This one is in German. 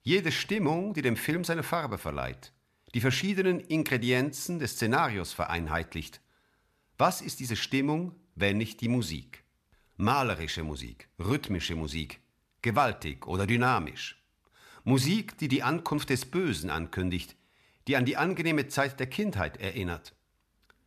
Jede Stimmung, die dem Film seine Farbe verleiht. Die verschiedenen Ingredienzen des Szenarios vereinheitlicht. Was ist diese Stimmung, wenn nicht die Musik? Malerische Musik, rhythmische Musik, gewaltig oder dynamisch. Musik, die die Ankunft des Bösen ankündigt, die an die angenehme Zeit der Kindheit erinnert.